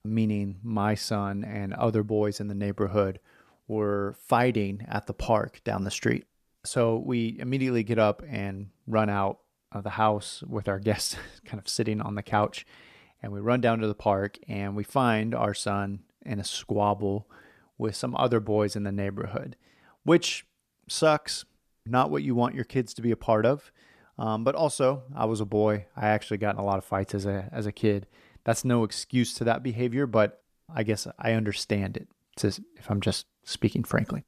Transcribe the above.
meaning my son and other boys in the neighborhood, were fighting at the park down the street. So we immediately get up and run out of the house with our guests kind of sitting on the couch. And we run down to the park, and we find our son in a squabble. With some other boys in the neighborhood, which sucks. Not what you want your kids to be a part of, um, but also I was a boy. I actually got in a lot of fights as a as a kid. That's no excuse to that behavior, but I guess I understand it. If I'm just speaking frankly.